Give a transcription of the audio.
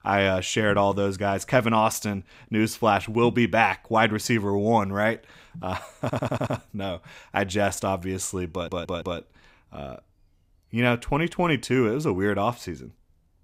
i uh, shared all those guys kevin austin newsflash will be back wide receiver one right uh, no i jest obviously but uh, you know, 2022, is a weird offseason.